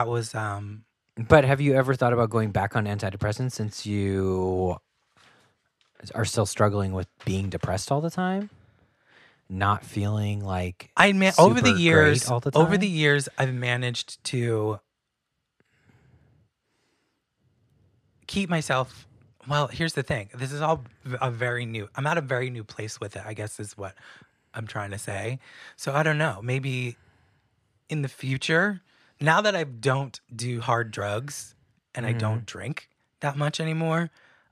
was um. But have you ever thought about going back on antidepressants since you are still struggling with being depressed all the time? Not feeling like I man- super over the years. All the time. Over the years, I've managed to keep myself. Well, here's the thing: this is all a very new. I'm at a very new place with it. I guess is what I'm trying to say. So I don't know. Maybe in the future, now that I don't do hard drugs and mm-hmm. I don't drink that much anymore,